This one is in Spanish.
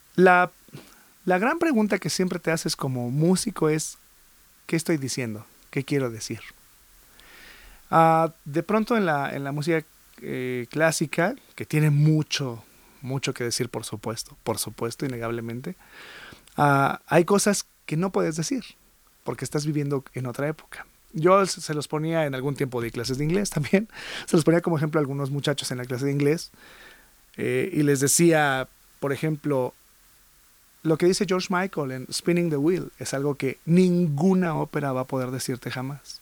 La la gran pregunta que siempre te haces como músico es, ¿qué estoy diciendo? ¿Qué quiero decir? Uh, de pronto en la, en la música eh, clásica, que tiene mucho, mucho que decir, por supuesto, por supuesto, innegablemente, uh, hay cosas que no puedes decir, porque estás viviendo en otra época. Yo se los ponía en algún tiempo de clases de inglés también, se los ponía como ejemplo a algunos muchachos en la clase de inglés, eh, y les decía, por ejemplo, lo que dice George Michael en Spinning the Wheel es algo que ninguna ópera va a poder decirte jamás.